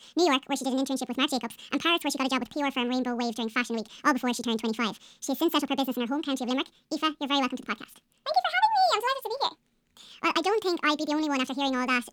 New York, where she did an internship with Marc Jacobs, and Paris, where she got a job with PR firm Rainbow Wave during Fashion Week, all before she turned 25. She has since set up her business in her home county of Limerick. Aoife, you're very welcome to the podcast. Thank you for having me. I'm delighted to be here. Well, I don't think I'd be the only one after hearing all that